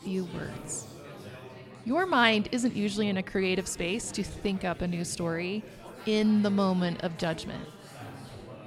few words. Your mind isn't usually in a creative space to think up a new story in the moment of judgment.